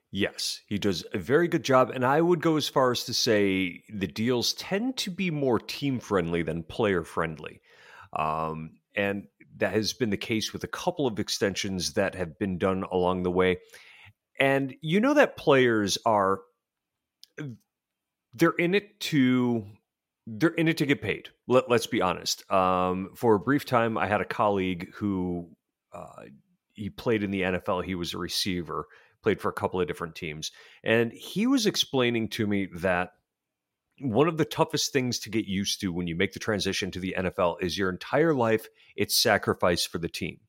Yes, he does a very good job. And I would go as far as to say the deals tend to be more team friendly than player friendly. Um, and that has been the case with a couple of extensions that have been done along the way. And you know that players are they're in it to they're in it to get paid. Let, let's be honest. Um, for a brief time, I had a colleague who uh, he played in the NFL, he was a receiver. Played for a couple of different teams, and he was explaining to me that one of the toughest things to get used to when you make the transition to the NFL is your entire life, it's sacrifice for the team.